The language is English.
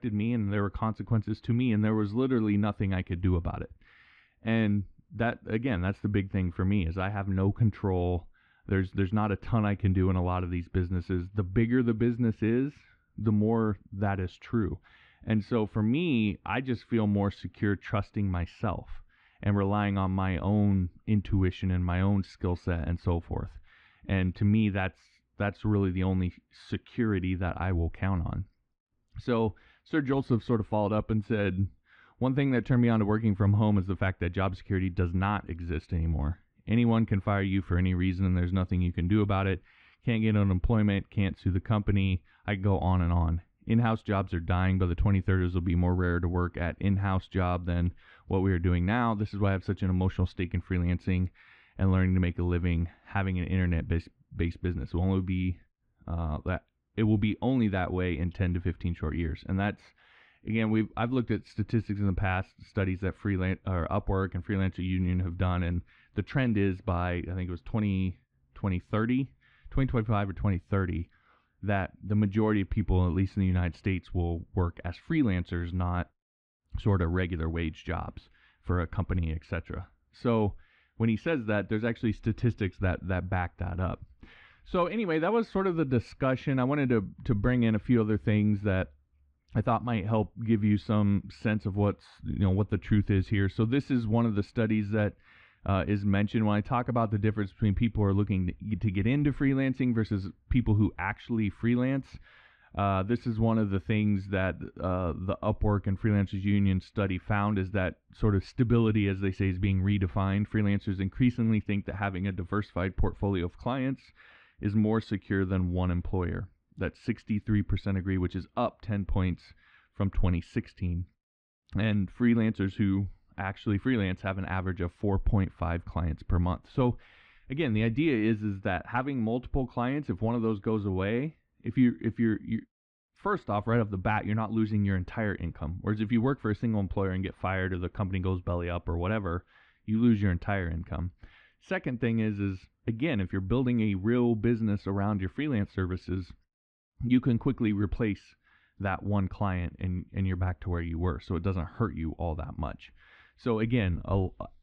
me and there were consequences to me and there was literally nothing I could do about it. And that again, that's the big thing for me, is I have no control. There's there's not a ton I can do in a lot of these businesses. The bigger the business is, the more that is true. And so for me, I just feel more secure trusting myself and relying on my own intuition and my own skill set and so forth. And to me that's that's really the only security that I will count on. So, Sir Joseph sort of followed up and said, "One thing that turned me onto working from home is the fact that job security does not exist anymore." Anyone can fire you for any reason, and there's nothing you can do about it. Can't get unemployment. Can't sue the company. I go on and on. In-house jobs are dying, but the 2030s will be more rare to work at in-house job than what we are doing now. This is why I have such an emotional stake in freelancing and learning to make a living. Having an internet based business will only be uh, that. It will be only that way in 10 to 15 short years, and that's again we've I've looked at statistics in the past studies that freelanc- or upwork and freelancer union have done, and the trend is by i think it was 20, 2030, 2025 or twenty thirty that the majority of people at least in the United States will work as freelancers, not sort of regular wage jobs for a company, et cetera. So when he says that, there's actually statistics that that back that up so anyway, that was sort of the discussion I wanted to to bring in a few other things that i thought might help give you some sense of what's you know what the truth is here so this is one of the studies that uh, is mentioned when i talk about the difference between people who are looking to get into freelancing versus people who actually freelance uh, this is one of the things that uh, the upwork and freelancers union study found is that sort of stability as they say is being redefined freelancers increasingly think that having a diversified portfolio of clients is more secure than one employer that sixty three percent agree, which is up ten points from twenty sixteen, and freelancers who actually freelance have an average of four point five clients per month. So, again, the idea is is that having multiple clients, if one of those goes away, if you if you're, you're first off right off the bat, you're not losing your entire income. Whereas if you work for a single employer and get fired, or the company goes belly up, or whatever, you lose your entire income. Second thing is is again, if you're building a real business around your freelance services. You can quickly replace that one client, and and you're back to where you were, so it doesn't hurt you all that much. So again, a,